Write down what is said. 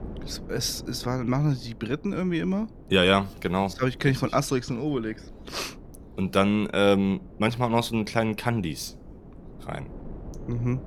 Es, es war, machen die Briten irgendwie immer? Ja, ja, genau. Das glaub ich glaube, kenn ich kenne von Asterix und Obelix. Und dann ähm, manchmal auch noch so einen kleinen Candies rein. Mhm.